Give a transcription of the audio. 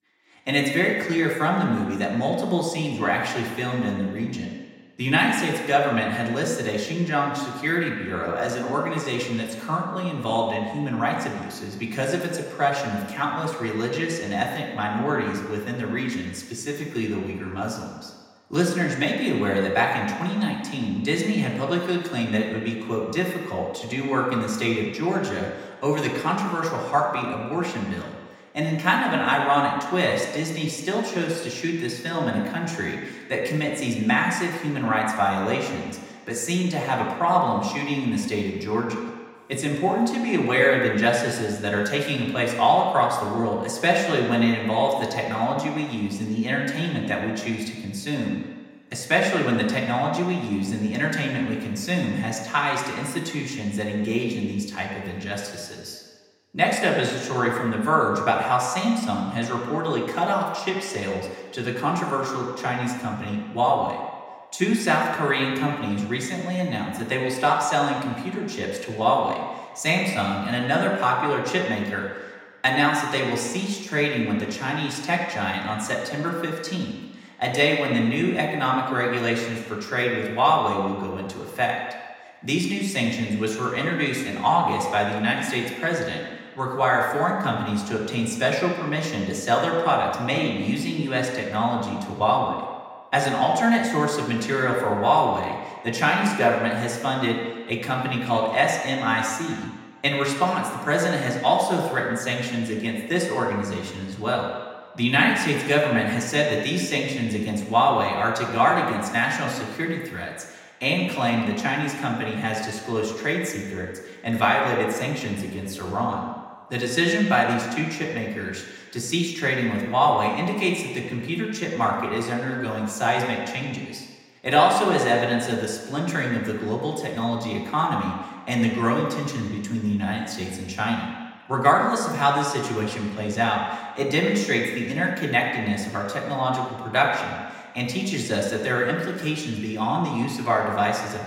And it's very clear from the movie that multiple scenes were actually filmed in the region. The United States government had listed a Xinjiang Security Bureau as an organization that's currently involved in human rights abuses because of its oppression of countless religious and ethnic minorities within the region, specifically the Uyghur Muslims. Listeners may be aware that back in 2019, Disney had publicly claimed that it would be, quote, difficult to do work in the state of Georgia over the controversial heartbeat abortion bill. And in kind of an ironic twist, Disney still chose to shoot this film in a country that commits these massive human rights violations, but seemed to have a problem shooting in the state of Georgia. It's important to be aware of injustices that are taking place all across the world, especially when it involves the technology we use and the entertainment that we choose to consume, especially when the technology we use and the entertainment we consume has ties to institutions that engage in these type of injustices. Next up is a story from The Verge about how Samsung has reportedly cut off chip sales to the controversial Chinese company Huawei. Two South Korean companies recently announced that they will stop selling computer chips to Huawei. Samsung and another popular chip maker announced that they will cease trading with the Chinese tech giant on September 15th, a day when the new economic regulations for trade with Huawei will go into effect. These new sanctions, which were introduced in August by the United States president, require foreign companies to obtain special permission to sell their products made using U.S. technology to Huawei. As an alternate source of material for Huawei, the Chinese government has funded a company called SMIC. In response, the president has also threatened sanctions against this organization as well. The United States government has said that these sanctions against Huawei are to guard against national security threats and claim the Chinese company has disclosed trade secrets and violated sanctions against Iran. The decision by these two chip makers to cease trading with Huawei indicates that the computer chip market is undergoing seismic changes. It also is evidence of the splintering of the global technology economy and the growing tensions between the United States and China. Regardless of how this situation plays out, it demonstrates the interconnectedness of our technological production and teaches us that there are implications beyond the use of our devices and